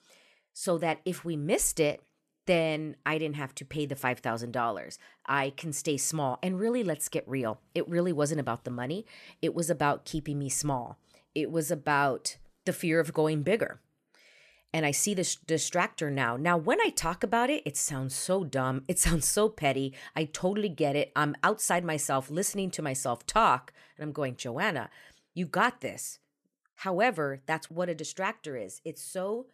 so that if we missed it, then I didn't have to pay the $5,000. I can stay small. And really, let's get real. It really wasn't about the money, it was about keeping me small. It was about the fear of going bigger. And I see this distractor now. Now, when I talk about it, it sounds so dumb. It sounds so petty. I totally get it. I'm outside myself listening to myself talk. And I'm going, Joanna, you got this. However, that's what a distractor is. It's so